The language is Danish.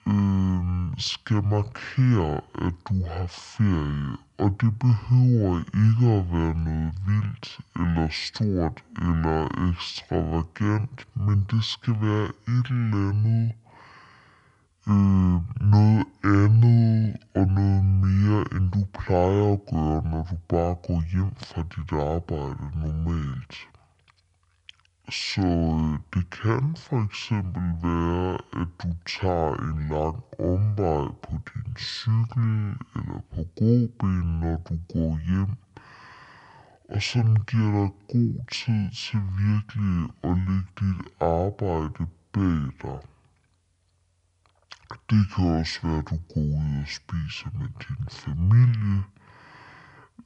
øh, skal markere at du har ferie og det behøver ikke at være noget vildt eller stort eller ekstravagant men det skal være et eller andet øh, noget andet og noget mere end du plejer at gøre når du bare går hjem fra dit arbejde normalt så øh, det kan for eksempel være at du tager en lang omvej på din cykel eller på gåben når du går hjem og sådan giver dig god tid til virkelig at lægge dit arbejde bag dig det kan også være at du går ud og spiser med din familie